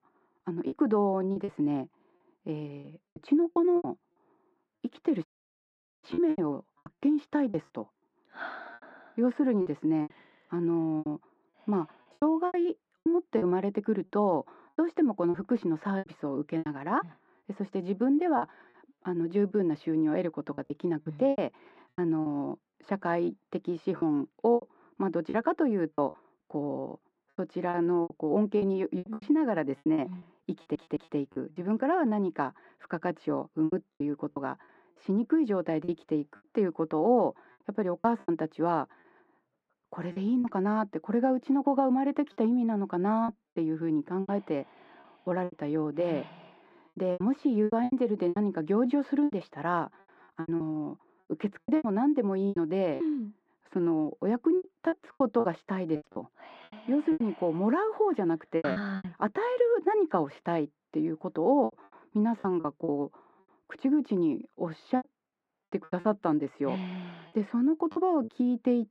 あの幾度にですね、えー、うちの子の子生きてる使命を発見したいですと要するにですね、あのー、まあ障害を持って生まれてくるとどうしてもこの福祉のサービスを受けながらそして自分ではあの十分な収入を得ることができなくて、うん、あのー社会的資本を、まあ、どちちらららかとといいう,とこうそちらのこう恩恵にくしながらですね生きていく自分からは何か付加価値を生むということがしにくい状態で生きていくっていうことをやっぱりお母さんたちはこれでいいのかなってこれがうちの子が生まれてきた意味なのかなっていうふうに考えておられたようで,でもしユーア・エンゼルで何か行事をするんでしたらあの受付でも何でもいいので、うん、そのお役に立つことがしたいですと要するにこうもらう方じゃなくて与える何かをしたいっていうことを皆さんがこう口々におっしゃってくださったんですよ。でその言葉を聞いてい